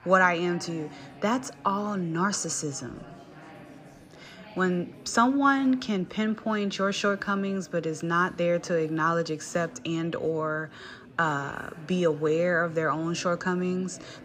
what i am to you that's all narcissism when someone can pinpoint your shortcomings but is not there to acknowledge accept and or uh be aware of their own shortcomings,